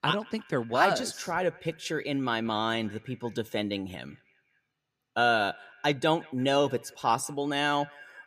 I don't I, think there was. I just try to picture in my mind the people defending him. Uh, I don't know if it's possible now.